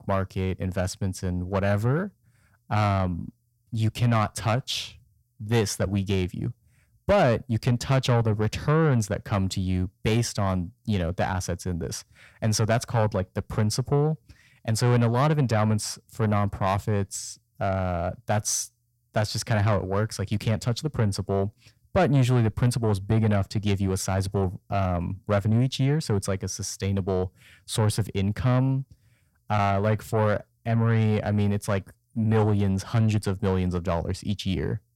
market investments in whatever um you cannot touch this that we gave you but you can touch all the returns that come to you based on you know the assets in this and so that's called like the principal and so in a lot of endowments for nonprofits uh that's that's just kind of how it works like you can't touch the principal but usually the principal is big enough to give you a sizable um revenue each year so it's like a sustainable source of income uh like for Emory I mean it's like Millions hundreds of millions of dollars each year